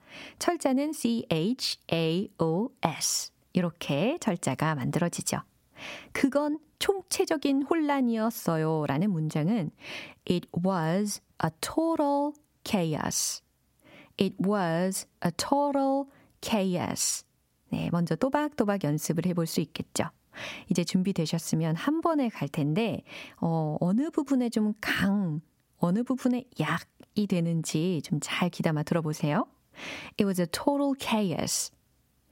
철자는 c h a o s 이렇게 철자가 만들어지죠. 그건 총체적인 혼란이었어요라는 문장은 it was a total chaos. it was a total chaos. 네, 먼저 또박또박 연습을 해볼수 있겠죠. 이제 준비되셨으면 한 번에 갈 텐데 어 어느 부분에 좀강 어느 부분에 약이 되는지 좀잘 귀담아 들어 보세요. it was a total chaos.